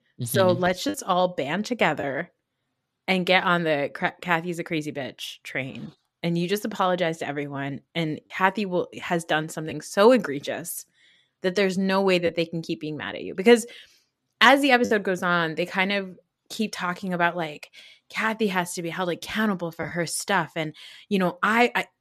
So let's just all band together and get on the cra- Kathy's a crazy bitch train. And you just apologize to everyone. And Kathy will has done something so egregious that there's no way that they can keep being mad at you. Because as the episode goes on, they kind of keep talking about like." Kathy has to be held accountable for her stuff. And, you know, I,